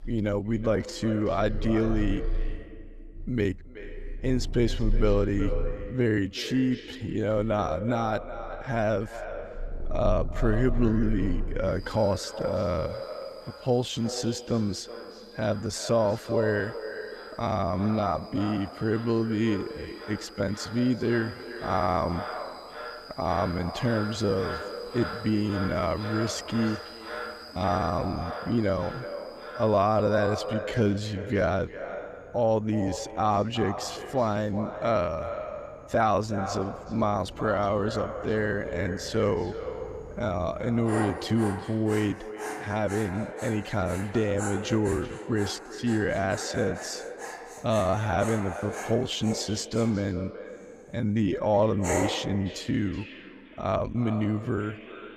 you know we'd like to ideally make in space mobility very cheap you know not not have uh, prohibitively uh, cost uh, propulsion systems have the software um, not be prohibitively expensive either. Um, um, in terms of it being uh, risky, um, you know, a lot of that is because you've got all these objects flying uh, thousands of miles per hour is up there, and so uh, in order to avoid having any kind of damage or risk to your assets, uh, having the propulsion system and and the automation to uh, maneuver